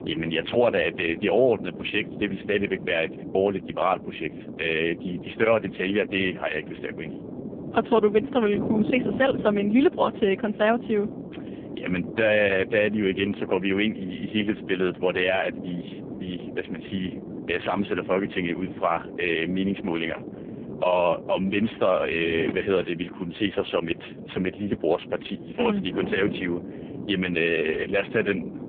Jamen, jeg tror da, at det overordnede projekt, det vil stadigvæk være et, et borgerligt liberalt projekt. De, de større detaljer, det har jeg ikke lyst til at gå ind i. Og tror du, Venstre vil kunne se sig selv som en lillebror til konservative? Jamen, der, der er det jo igen, så går vi jo ind i, i helhedsbilledet, hvor det er, at vi, vi hvad skal man sige, sammensætter Folketinget ud fra øh, meningsmålinger. Og om Venstre, øh, hvad hedder det, ville det, vil kunne se sig som et, som et lillebrorsparti i forhold mm. til de konservative, Jamen øh, lad os tage den,